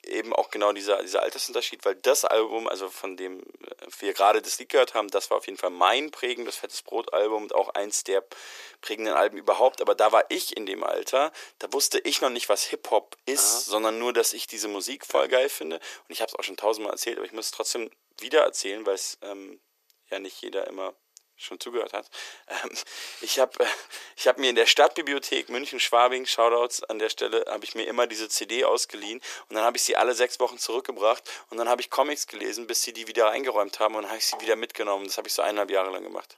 eben auch genau dieser, dieser Altersunterschied, weil das Album, also von dem wir gerade das Lied gehört haben, das war auf jeden Fall mein prägendes, fettes Brotalbum und auch eins der prägenden Alben überhaupt. Aber da war ich in dem Alter. Da wusste ich noch nicht, was Hip-Hop ist, Aha. sondern nur, dass ich diese Musik voll geil finde. Und ich habe es auch schon tausendmal erzählt, aber ich muss es trotzdem wieder erzählen, weil es ähm, ja nicht jeder immer. Schon zugehört hat. Ich habe ich hab mir in der Stadtbibliothek München, Schwabing, Shoutouts an der Stelle, habe ich mir immer diese CD ausgeliehen und dann habe ich sie alle sechs Wochen zurückgebracht und dann habe ich Comics gelesen, bis sie die wieder eingeräumt haben und dann habe ich sie wieder mitgenommen. Das habe ich so eineinhalb Jahre lang gemacht.